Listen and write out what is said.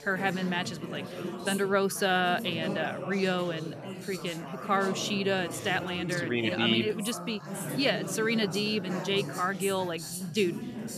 her having matches with like Thunder Rosa and uh Rio and freaking Hikaru Shida and Statlander? And, you know, I mean, it would just be yeah, it's Serena Deeb and Jay Cargill, like, dude,